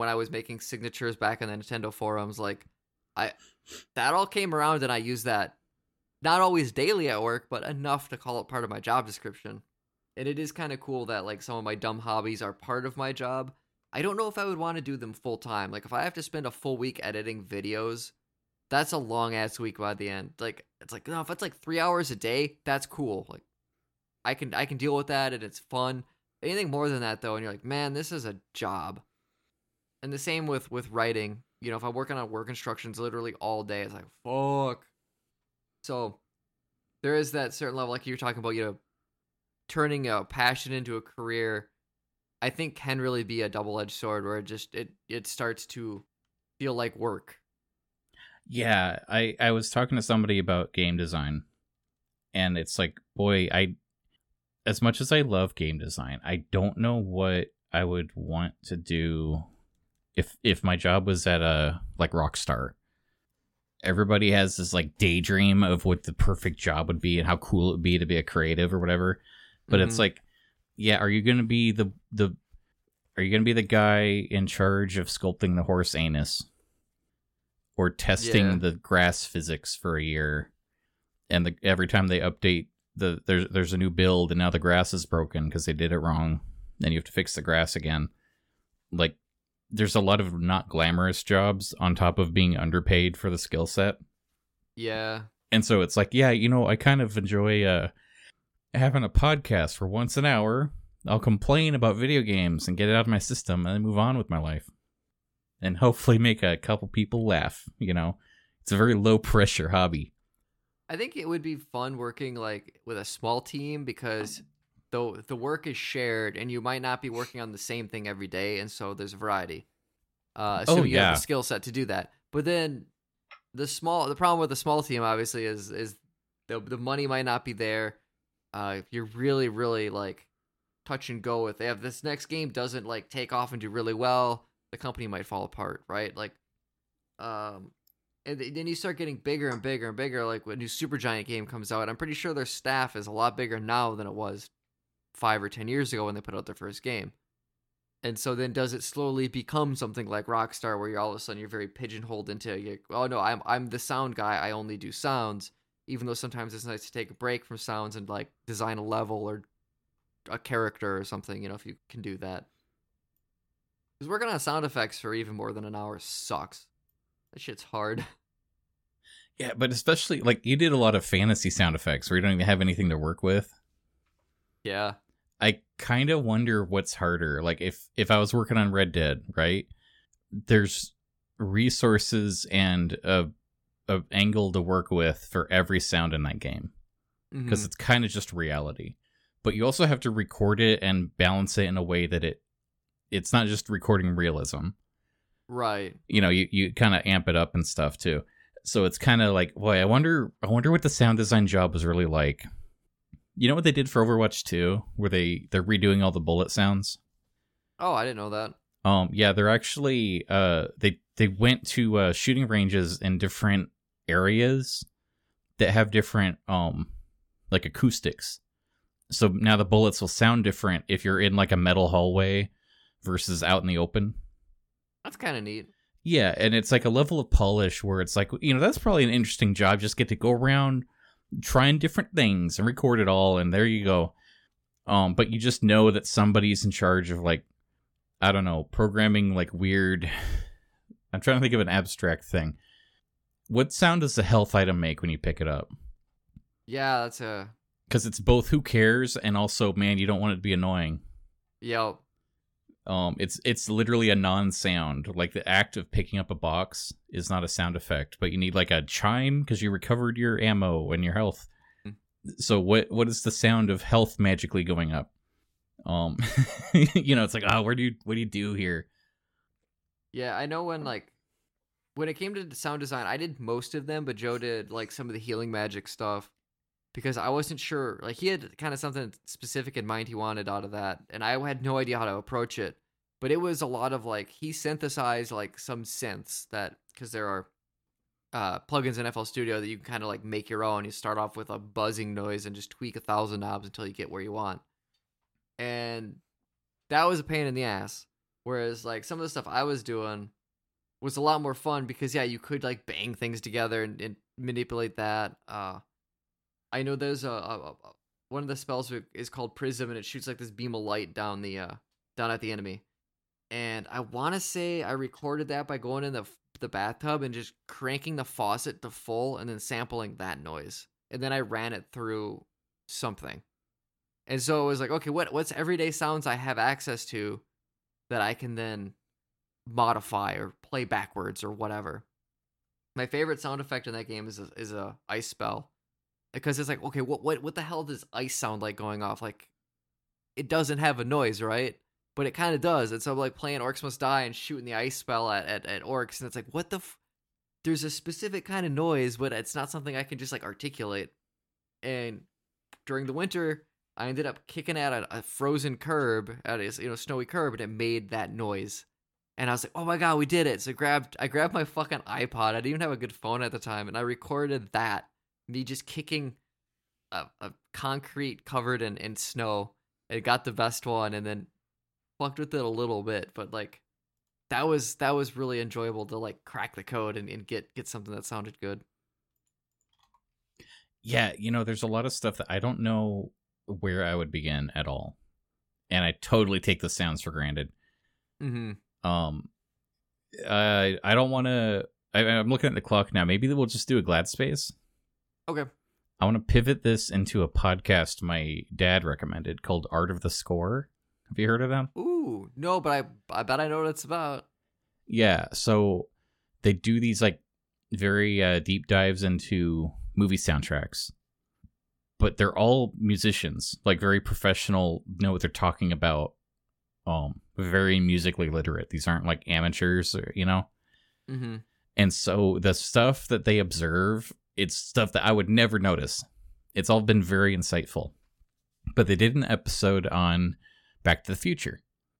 i was making signatures back in the nintendo forums like i that all came around and i use that not always daily at work but enough to call it part of my job description and it is kind of cool that like some of my dumb hobbies are part of my job. I don't know if I would want to do them full time. Like if I have to spend a full week editing videos, that's a long ass week by the end. Like it's like you no, know, if it's like three hours a day, that's cool. Like I can I can deal with that and it's fun. Anything more than that though, and you're like, man, this is a job. And the same with with writing. You know, if I'm working on work instructions literally all day, it's like fuck. So there is that certain level. Like you're talking about, you know. Turning a passion into a career, I think, can really be a double edged sword where it just it, it starts to feel like work. Yeah, I, I was talking to somebody about game design and it's like, boy, I as much as I love game design, I don't know what I would want to do if if my job was at a like rock star. Everybody has this like daydream of what the perfect job would be and how cool it would be to be a creative or whatever. But mm-hmm. it's like, yeah, are you gonna be the, the Are you gonna be the guy in charge of sculpting the horse anus or testing yeah. the grass physics for a year and the, every time they update the there's there's a new build and now the grass is broken because they did it wrong and you have to fix the grass again. Like there's a lot of not glamorous jobs on top of being underpaid for the skill set. Yeah. And so it's like, yeah, you know, I kind of enjoy uh Having a podcast for once an hour, I'll complain about video games and get it out of my system and then move on with my life. And hopefully make a couple people laugh, you know. It's a very low pressure hobby. I think it would be fun working like with a small team because though the work is shared and you might not be working on the same thing every day, and so there's a variety. Uh, so oh, yeah. you have a skill set to do that. But then the small the problem with the small team obviously is is the, the money might not be there. Uh, you're really, really like touch and go with. They have this next game doesn't like take off and do really well. The company might fall apart, right? Like, um, and then you start getting bigger and bigger and bigger. Like, when a new super giant game comes out, I'm pretty sure their staff is a lot bigger now than it was five or ten years ago when they put out their first game. And so then, does it slowly become something like Rockstar, where you're all of a sudden you're very pigeonholed into? Oh no, I'm I'm the sound guy. I only do sounds. Even though sometimes it's nice to take a break from sounds and like design a level or a character or something, you know if you can do that. Because working on sound effects for even more than an hour sucks. That shit's hard. Yeah, but especially like you did a lot of fantasy sound effects where you don't even have anything to work with. Yeah, I kind of wonder what's harder, like if if I was working on Red Dead, right? There's resources and a of angle to work with for every sound in that game. Because mm-hmm. it's kinda just reality. But you also have to record it and balance it in a way that it it's not just recording realism. Right. You know, you, you kinda amp it up and stuff too. So it's kinda like, boy, I wonder I wonder what the sound design job was really like. You know what they did for Overwatch 2, where they, they're redoing all the bullet sounds? Oh, I didn't know that. Um yeah, they're actually uh they they went to uh shooting ranges in different Areas that have different, um, like acoustics. So now the bullets will sound different if you're in like a metal hallway versus out in the open. That's kind of neat, yeah. And it's like a level of polish where it's like, you know, that's probably an interesting job. Just get to go around trying different things and record it all, and there you go. Um, but you just know that somebody's in charge of like, I don't know, programming like weird, I'm trying to think of an abstract thing. What sound does the health item make when you pick it up? Yeah, that's a cuz it's both who cares and also man, you don't want it to be annoying. Yeah. Um it's it's literally a non-sound. Like the act of picking up a box is not a sound effect, but you need like a chime cuz you recovered your ammo and your health. Mm-hmm. So what what is the sound of health magically going up? Um you know, it's like, "Oh, where do you what do you do here?" Yeah, I know when like when it came to sound design i did most of them but joe did like some of the healing magic stuff because i wasn't sure like he had kind of something specific in mind he wanted out of that and i had no idea how to approach it but it was a lot of like he synthesized like some synths that because there are uh plugins in fl studio that you can kind of like make your own you start off with a buzzing noise and just tweak a thousand knobs until you get where you want and that was a pain in the ass whereas like some of the stuff i was doing was a lot more fun because yeah you could like bang things together and, and manipulate that uh i know there's a, a, a one of the spells is called prism and it shoots like this beam of light down the uh down at the enemy and i want to say i recorded that by going in the the bathtub and just cranking the faucet to full and then sampling that noise and then i ran it through something and so it was like okay what what's everyday sounds i have access to that i can then Modify or play backwards or whatever. My favorite sound effect in that game is a, is a ice spell because it's like okay what, what what the hell does ice sound like going off like it doesn't have a noise right but it kind of does. And so I'm like playing orcs must die and shooting the ice spell at at, at orcs and it's like what the f there's a specific kind of noise but it's not something I can just like articulate. And during the winter I ended up kicking at a, a frozen curb at a you know snowy curb and it made that noise. And I was like, oh, my God, we did it. So I grabbed, I grabbed my fucking iPod. I didn't even have a good phone at the time. And I recorded that, me just kicking a, a concrete covered in, in snow. It got the best one and then fucked with it a little bit. But, like, that was, that was really enjoyable to, like, crack the code and, and get, get something that sounded good. Yeah, you know, there's a lot of stuff that I don't know where I would begin at all. And I totally take the sounds for granted. Mm-hmm um i i don't wanna i i'm looking at the clock now maybe we'll just do a glad space okay i want to pivot this into a podcast my dad recommended called art of the score have you heard of them ooh no but i i bet i know what it's about yeah so they do these like very uh deep dives into movie soundtracks but they're all musicians like very professional you know what they're talking about um, very musically literate. These aren't like amateurs, or, you know. Mm-hmm. And so the stuff that they observe—it's stuff that I would never notice. It's all been very insightful. But they did an episode on Back to the Future,